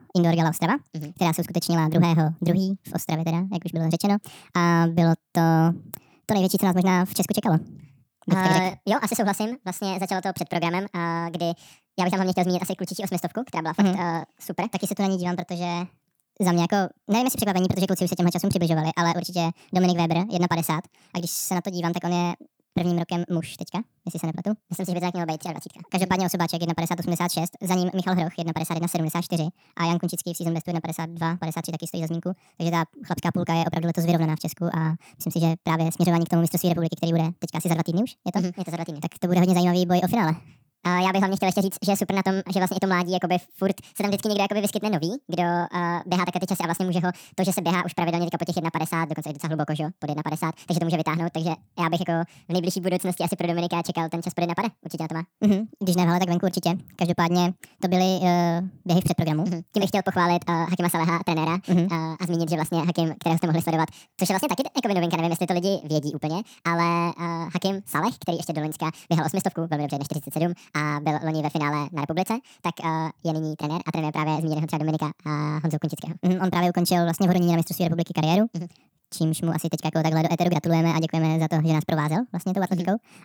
Indoor Gala Ostrava, mm-hmm. která se uskutečnila 2.2. v Ostravě, teda jak už bylo řečeno. A bylo to to největší, co nás možná v Česku čekalo. Bych tak uh, jo, asi souhlasím. Vlastně začalo to před programem, uh, kdy já bych tam hlavně chtěl zmínit asi klučičí osmistovku, která byla fakt uh-huh. uh, super. Taky se tu na ní dívám, protože za mě jako, nevím, jestli překvapení, protože kluci už se těmhle časům přibližovali, ale určitě Dominik Weber, 1,50. A když se na to dívám, tak on je prvním rokem muž teďka. Jestli se nepletu. Myslím si, že by to tak mělo být 23. Každopádně Osobáček 1,5086, za ním Michal Hroch 51-74 a Jan Kunčický v Season Bestu 51-53 taky stojí za zmínku. Takže ta chlapská půlka je opravdu letos vyrovnaná v Česku a myslím si, že právě směřování k tomu mistrovství republiky, který bude teďka asi za dva týdny, už je to? Mm-hmm, je to za dva týdny. Tak to bude hodně zajímavý boj o finále. Já bych hlavně chtěl ještě říct, že je super na tom, že vlastně i to mládí, jakoby furt se tam vždycky někdo jakoby vyskytne nový, kdo uh, běhá takhle ty časy a vlastně může ho to, že se běhá už pravidelně teďka po těch 1.50, dokonce i docela hluboko, že jo, pod 1.50, takže to může vytáhnout, takže já bych jako v nejbližší budoucnosti asi pro Dominika čekal ten čas pod 1.50, určitě na to má. Když ne v hale, tak venku určitě, každopádně to byly. Uh... Běhy v předprogramu. Mm-hmm. Tím Te... bych chtěl pochválit uh, Hakima Saleha, trenéra, mm-hmm. uh, a zmínit, že vlastně Hakim, kterého jste mohli sledovat, Což je vlastně taky novinka, nevím, jestli to lidi vědí úplně, ale uh, Hakim Saleh, který ještě do loňska běhal osmistovku, velmi dobře 47 a byl loni ve finále na Republice, tak uh, je nyní trenér a trenuje právě zmíněného třeba Dominika a Honzu Kunčického. On právě ukončil vlastně v na mistrovství Republiky kariéru. Uh-huh čímž mu asi teď jako takhle do eteru gratulujeme a děkujeme za to, že nás provázel vlastně tou atletikou.